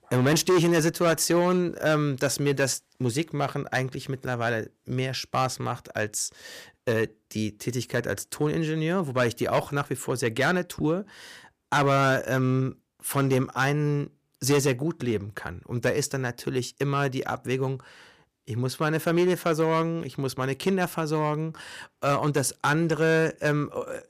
Im Moment stehe ich in der Situation, ähm, dass mir das Musikmachen eigentlich mittlerweile mehr Spaß macht als äh, die Tätigkeit als Toningenieur, wobei ich die auch nach wie vor sehr gerne tue, aber ähm, von dem einen sehr sehr gut leben kann. Und da ist dann natürlich immer die Abwägung. Ich muss meine Familie versorgen, ich muss meine Kinder versorgen äh, und das andere. Ähm,